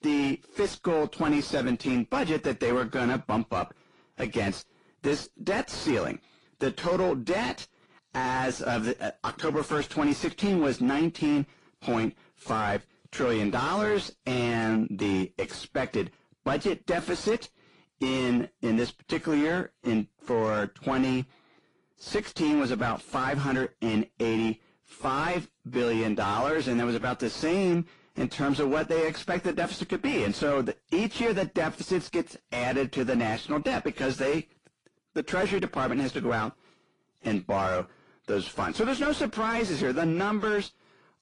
the fiscal 2017 budget that they were going to bump up against this debt ceiling. the total debt as of the, uh, october 1st 2016 was $19.5 trillion and the expected budget deficit in, in this particular year in, for 2016 was about $585 billion dollars and that was about the same in terms of what they expect the deficit could be and so the, each year the deficits gets added to the national debt because they the Treasury department has to go out and borrow those funds so there's no surprises here the numbers